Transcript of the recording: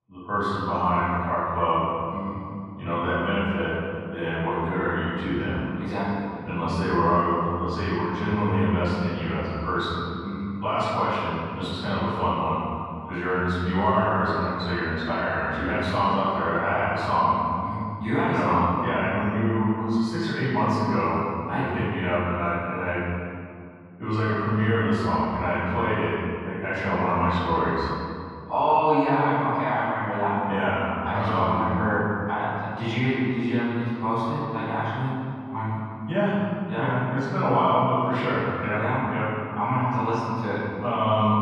the person behind the car club mm-hmm. you know that benefit then what good are you to them exactly and let's say we're, let's say we're genuinely invested in you as a person mm-hmm. last question this is kind of a fun one because you're an, you are an artist i'm not going to say you're an aspiring artist you have songs out there i have a song mm, you have you know, a song yeah when you was it six or eight months ago you I, had hit me up and i and I, it was like a premiere of the song and i had played it I, actually on one of my stories oh yeah I, okay i remember that yeah i just um, don't remember I, I th- did you did you ever get to post it like actually on yeah yeah, yeah it's been a while but for sure yep, yeah yeah i'm going to have to listen to it Um.